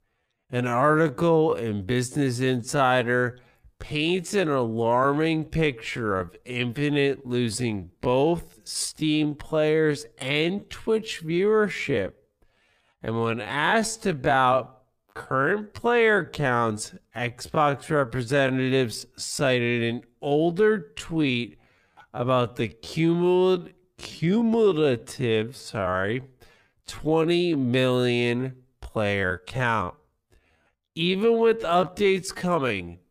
An article in Business Insider paints an alarming picture of Infinite losing both Steam players and Twitch viewership. And when asked about current player counts, Xbox representatives cited an older tweet about the cumulative, cumulative sorry, 20 million player count. Even with updates coming,